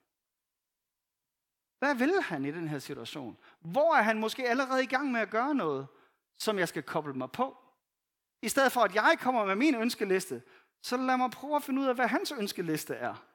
Hvad vil han i den her situation? Hvor er han måske allerede i gang med at gøre noget, som jeg skal koble mig på? i stedet for at jeg kommer med min ønskeliste, så lad mig prøve at finde ud af, hvad hans ønskeliste er.